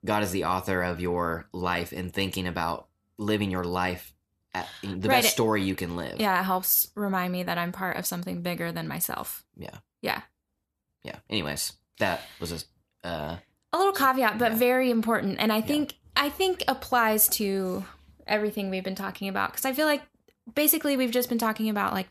God is the author of your life, and thinking about living your life at, the right. best it, story you can live. Yeah, it helps remind me that I'm part of something bigger than myself. Yeah, yeah, yeah. Anyways, that was a uh, a little caveat, but yeah. very important, and I think yeah. I think applies to. Everything we've been talking about because I feel like basically we've just been talking about